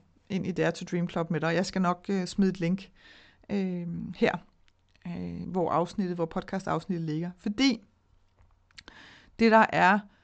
ind i Dare to Dream Club med dig, og jeg skal nok øh, smide et link øh, her hvor, afsnittet, hvor podcast-afsnittet ligger, fordi det, der er